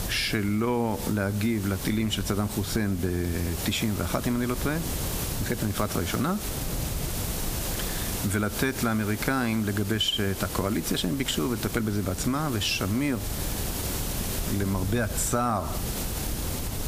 שלא להגיב לטילים של סדאם חוסיין ב-91', אם אני לא טוען, מחטא המפרץ הראשונה. ולתת לאמריקאים לגבש את הקואליציה שהם ביקשו ולטפל בזה בעצמה, ושמיר למרבה הצער